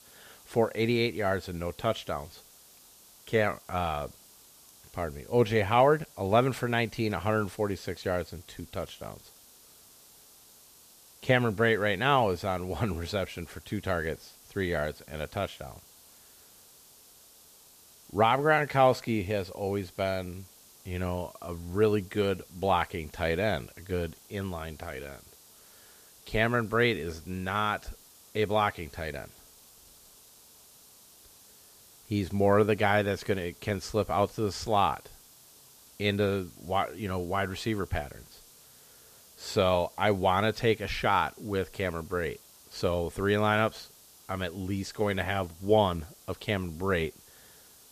for 88 yards and no touchdowns. can uh pardon me. OJ Howard, 11 for 19, 146 yards and two touchdowns. Cameron Brate right now is on one reception for two targets, three yards, and a touchdown. Rob Gronkowski has always been, you know, a really good blocking tight end, a good inline tight end. Cameron Brate is not a blocking tight end. He's more of the guy that's going can slip out to the slot into you know wide receiver patterns. So, I want to take a shot with Cameron Brait, so three lineups I'm at least going to have one of Cameron Brait